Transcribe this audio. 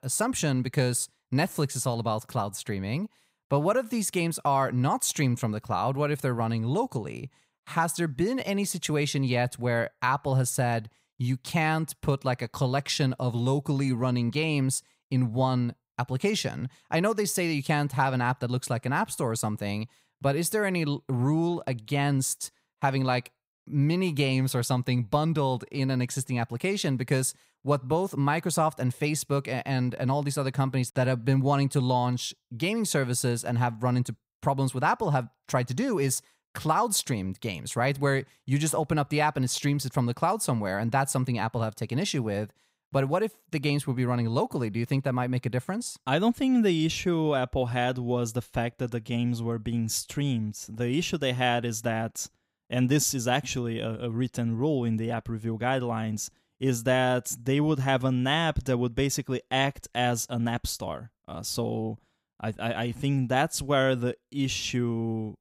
assumption because Netflix is all about cloud streaming. But what if these games are not streamed from the cloud? What if they're running locally? Has there been any situation yet where Apple has said you can't put like a collection of locally running games in one application? I know they say that you can't have an app that looks like an app store or something, but is there any l- rule against having like mini games or something bundled in an existing application because what both Microsoft and Facebook and and all these other companies that have been wanting to launch gaming services and have run into problems with Apple have tried to do is cloud streamed games, right? Where you just open up the app and it streams it from the cloud somewhere and that's something Apple have taken issue with. But what if the games would be running locally? Do you think that might make a difference? I don't think the issue Apple had was the fact that the games were being streamed. The issue they had is that and this is actually a, a written rule in the app review guidelines is that they would have an app that would basically act as an app store. Uh, so I, I, I think that's where the issue